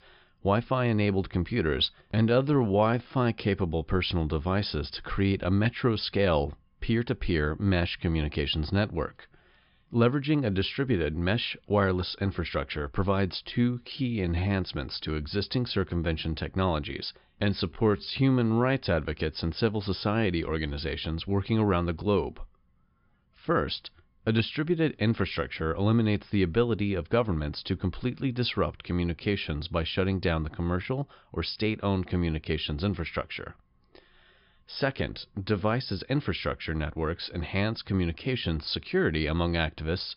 Wi Fi enabled computers, and other Wi Fi capable personal devices to create a metro scale peer to peer mesh communications network. Leveraging a distributed mesh wireless infrastructure provides two key enhancements to existing circumvention technologies and supports human rights advocates and civil society organizations working around the globe. First, a distributed infrastructure eliminates the ability of governments to completely disrupt communications by shutting down the commercial or state owned communications infrastructure. Second, devices infrastructure networks enhance communications security among activists